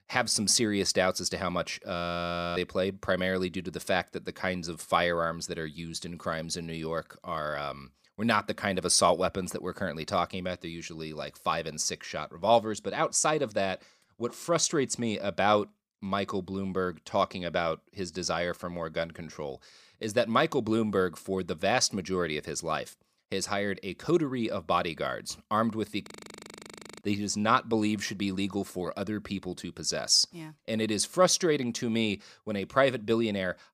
have some serious doubts as to how much uh, they played. Primarily due to the fact that the kinds of firearms that are used in crimes in New York are. Um, we're not the kind of assault weapons that we're currently talking about. They're usually like five and six shot revolvers. But outside of that, what frustrates me about Michael Bloomberg talking about his desire for more gun control is that Michael Bloomberg, for the vast majority of his life, has hired a coterie of bodyguards armed with the kind that he does not believe should be legal for other people to possess. Yeah. And it is frustrating to me when a private billionaire